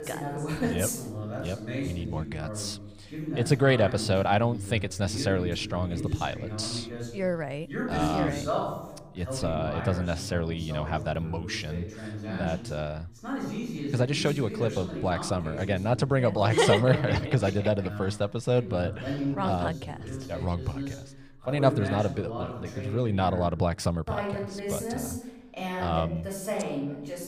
guts yep yep we need more guts it's a great episode i don't think it's necessarily as strong as the pilots you're right um, you're right. it's uh it doesn't necessarily you know have that emotion mm-hmm. that uh because i just showed you a clip of black summer again not to bring up yes. black summer because i did that in the first episode but wrong uh, podcast yeah wrong podcast funny enough there's not a bit like there's really not a lot of black summer podcasts but uh um